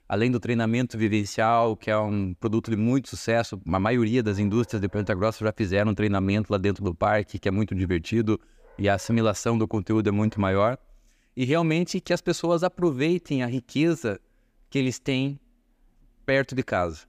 além do treinamento vivencial, que é um produto de muito sucesso. A maioria das indústrias de Planta grossa já fizeram um treinamento lá dentro do parque, que é muito divertido e a assimilação do conteúdo é muito maior. E realmente que as pessoas aproveitem a riqueza que eles têm perto de casa.